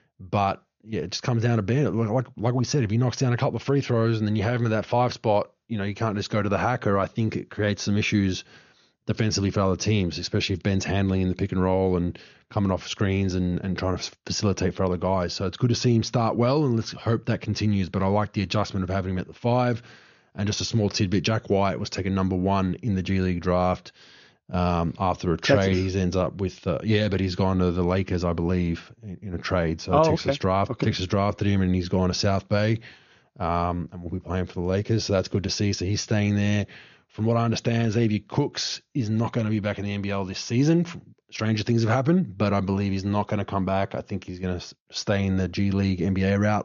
But yeah, it just comes down to Ben like like we said, if he knocks down a couple of free throws and then you have him at that five spot, you know, you can't just go to the hacker. I think it creates some issues. Defensively for other teams, especially if Ben's handling in the pick and roll and coming off screens and, and trying to facilitate for other guys. So it's good to see him start well, and let's hope that continues. But I like the adjustment of having him at the five, and just a small tidbit: Jack White was taken number one in the G League draft um, after a trade. He ends up with uh, yeah, but he's gone to the Lakers, I believe, in, in a trade. So oh, Texas okay. draft okay. Texas drafted him, and he's gone to South Bay, um, and we'll be playing for the Lakers. So that's good to see. So he's staying there. From what I understand, Xavier Cooks is not going to be back in the NBL this season. Stranger things have happened, but I believe he's not going to come back. I think he's going to stay in the G League, NBA